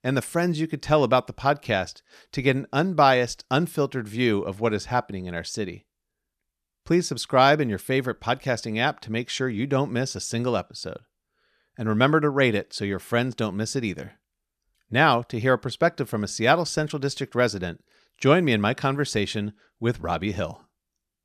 And the friends you could tell about the podcast to get an unbiased, unfiltered view of what is happening in our city. Please subscribe in your favorite podcasting app to make sure you don't miss a single episode. And remember to rate it so your friends don't miss it either. Now, to hear a perspective from a Seattle Central District resident, join me in my conversation with Robbie Hill.